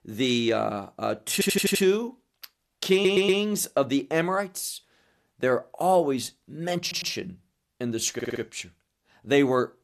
the uh, uh two kings of the Amorites. They're always mentioned in the scripture. They were